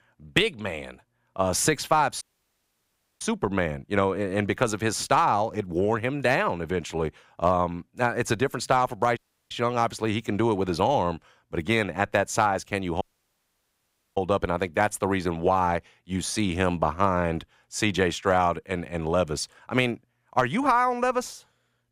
Big man. Uh, six five Superman, you know, and, and because of his style, it wore him down eventually. Um, now it's a different style for Bryce Young. Obviously, he can do it with his arm, but again, at that size, can you hold up? And I think that's the reason why you see him behind C.J. Stroud and and Levis. I mean, are you high on Levis?